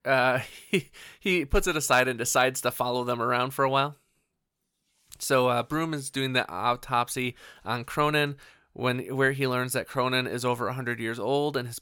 he he puts it aside and decides to follow them around for a while. So uh, Broom is doing the autopsy on Cronin when where he learns that Cronin is over hundred years old and his